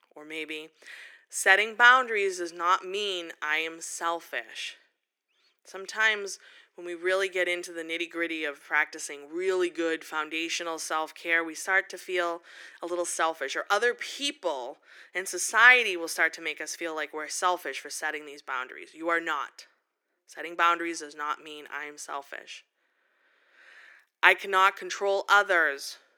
Or maybe setting boundaries does not mean I am selfish. Sometimes when we really get into the nitty gritty of practicing really good foundational self care, we start to feel a little selfish. Or other people in society will start to make us feel like we're selfish for setting these boundaries. You are not. Setting boundaries does not mean I am selfish. I cannot control others,